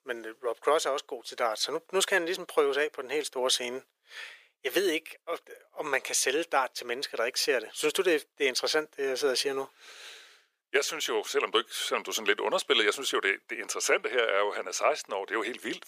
Men Rob Cross er også god til dart. Så nu, nu skal han ligesom prøves af på den helt store scene. Jeg ved ikke, om man kan sælge dart til mennesker, der ikke ser det. Synes du, det er interessant, det jeg sidder og siger nu? Jeg synes jo, selvom du er sådan lidt underspillet, jeg synes jo, det, det interessante her er jo, at han er 16 år, det er jo helt vildt,